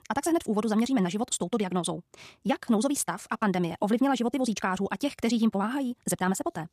a tak se hned v úvodu zaměříme na život s touto diagnózou. Jak nouzový stav a pandemie ovlivnila životy vozíčkářů a těch, kteří jim pomáhají, zeptáme se poté.